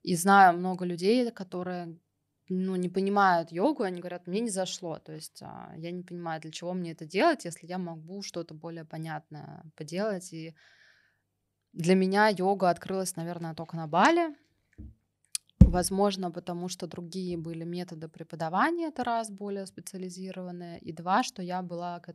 и знаю много людей, которые ну, не понимают йогу, и они говорят, мне не зашло, то есть я не понимаю, для чего мне это делать, если я могу что-то более понятное поделать, и для меня йога открылась, наверное, только на Бале. Возможно, потому что другие были методы преподавания, это раз более специализированные. И два, что я была к